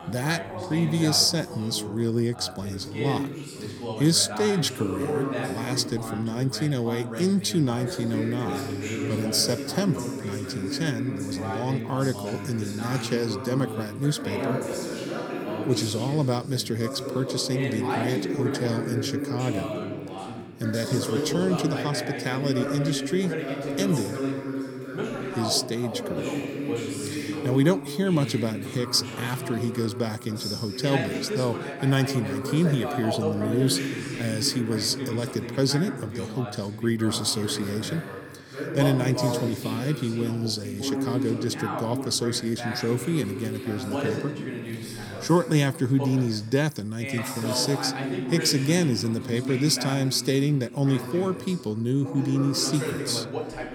That Previous sentence really explains a lot. His stage career lasted from 1908 into 1909, but in September of 1910, there was a long article in the Natchez Democrat newspaper, which is all about Mr. Hicks purchasing the Grant Hotel in Chicago, and that his return to the hospitality industry ended his stage career. Now we don't hear much about Hicks after he goes back into the hotel biz. Though in 1919 he appears in the news as he was elected president of the Hotel Greeters Association. Then in 1925 he wins a Chicago District Golf Association trophy and again appears in the paper. Shortly after Houdini's death in 1926, Hicks again is in the paper this time stating that only four people knew Houdini's secrets.